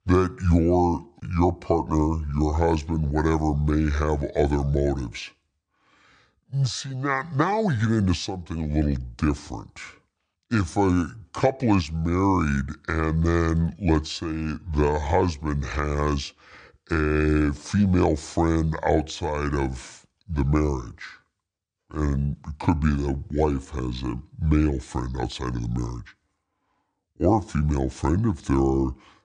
that your your partner, your husband, whatever may have other motives. And see now now we get into something a little different. If a couple is married and then let's say the husband has a female friend outside of the marriage. And it could be that wife has a male friend outside of the marriage, or a female friend if there are